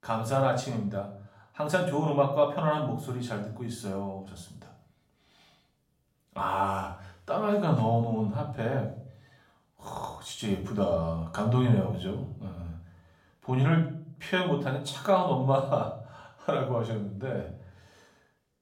감사한 아침입니다. 항상 좋은 음악과 편안한 목소리 잘 듣고 있어요. 오셨습니다. 아 딸아이가 넣어놓은 핫팩. 진짜 예쁘다. 감동이네요, 그죠? 본인을 표현 못하는 차가운 엄마라고 하셨는데